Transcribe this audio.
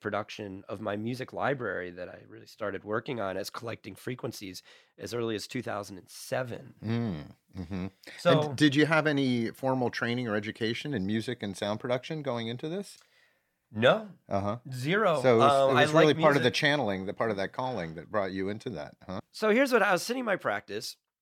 production, of my music library that I really started working on as collecting frequencies as early as two thousand mm, mm-hmm. so, and seven. So, did you have any formal training or education in music and sound production going into this? No, uh-huh. zero. So it was, um, it was I really like part music. of the channeling, the part of that calling that brought you into that. Huh? So here's what I was sitting my practice.